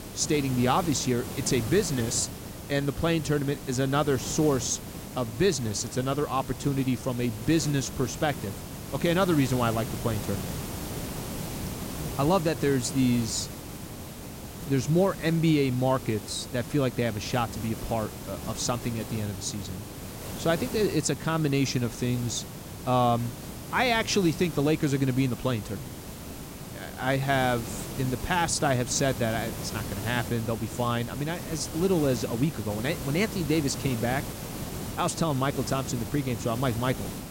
stating the obvious here. It's a business, and the playing tournament is another source of. Of business it's another opportunity from a business perspective okay another reason why I like the playing tournament I love that there's these there's more NBA markets that feel like they have a shot to be a part of something at the end of the season so I think that it's a combination of things um, I actually think the Lakers are going to be in the playing tournament I have in the past I have said that it's not gonna happen they'll be fine I mean I, as little as a week ago when I, when Anthony Davis came back, I was telling Michael Thompson in the pregame show, Mike Michael,